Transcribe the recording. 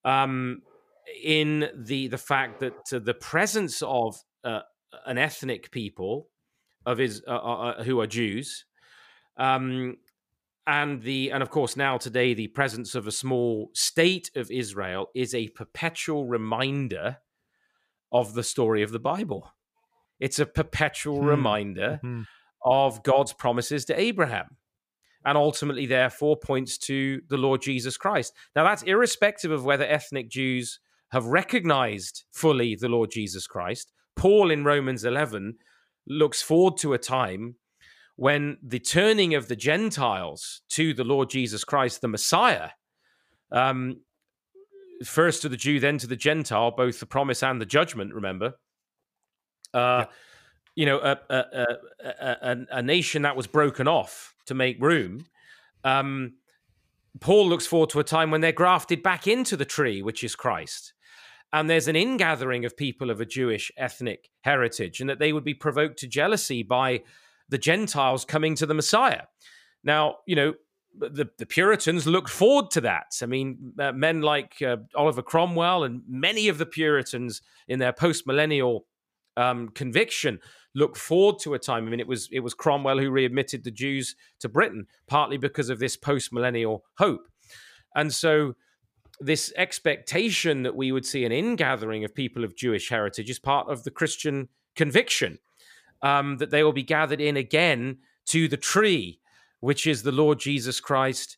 In the the fact that uh, the presence of uh, an ethnic people of is- uh, uh, uh, who are Jews, um, and the and of course now today the presence of a small state of Israel is a perpetual reminder of the story of the Bible. It's a perpetual hmm. reminder mm-hmm. of God's promises to Abraham, and ultimately, therefore, points to the Lord Jesus Christ. Now that's irrespective of whether ethnic Jews. Have recognized fully the Lord Jesus Christ. Paul in Romans 11 looks forward to a time when the turning of the Gentiles to the Lord Jesus Christ, the Messiah, um, first to the Jew, then to the Gentile, both the promise and the judgment, remember, uh, yeah. you know, a, a, a, a, a nation that was broken off to make room. Um, Paul looks forward to a time when they're grafted back into the tree, which is Christ. And there's an ingathering of people of a Jewish ethnic heritage, and that they would be provoked to jealousy by the Gentiles coming to the Messiah. Now, you know, the, the Puritans looked forward to that. I mean, uh, men like uh, Oliver Cromwell and many of the Puritans in their post millennial um, conviction looked forward to a time. I mean, it was, it was Cromwell who readmitted the Jews to Britain, partly because of this post millennial hope. And so. This expectation that we would see an in of people of Jewish heritage is part of the Christian conviction um, that they will be gathered in again to the tree, which is the Lord Jesus Christ